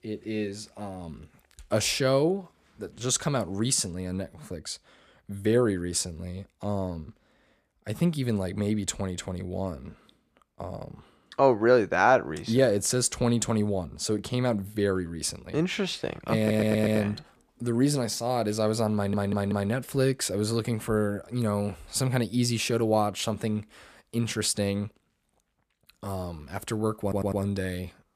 it is um a show that just come out recently on Netflix very recently um i think even like maybe 2021 um oh really that recent yeah it says 2021 so it came out very recently interesting okay. and the reason i saw it is i was on my Netflix i was looking for you know some kind of easy show to watch something interesting um after work one day